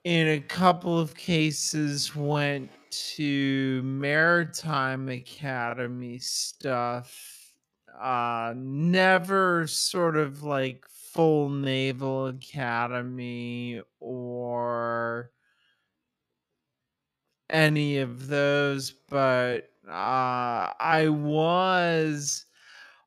in a couple of cases went to maritime academy stuff, uh, never sort of like full naval academy or any of those, but uh, I was